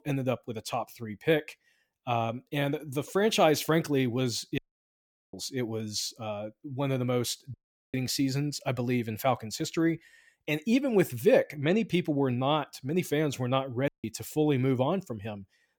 ended up with a top three pick. Um, and the franchise frankly was in shambles it was uh, one of the most devastating seasons i believe in falcons history and even with vic many people were not many fans were not ready to fully move on from him